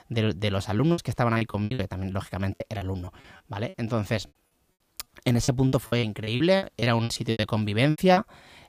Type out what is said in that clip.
de, de los alumnos que estaban ahí conmigo, yo también, lógicamente, era alumno. ¿vale? Entonces, en ese punto fue increíble. Era un sitio de convivencia